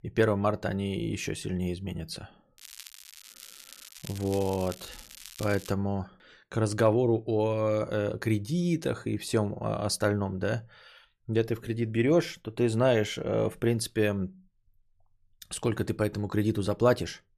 И 1 марта они еще сильнее изменятся. Вот, поэтому к разговору о кредитах и всем остальном, да, где ты в кредит берешь, то ты знаешь, в принципе, сколько ты по этому кредиту заплатишь